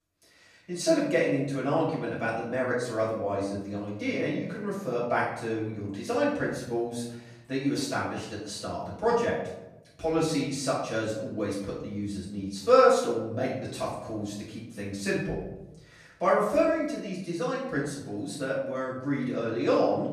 Instead of getting into an argument about the merits or otherwise of the idea, you can refer back to your design principles that you established at the start of the project. Policies such as always put the user's needs first or make the tough calls to keep things simple. By referring to these design principles that were agreed early on,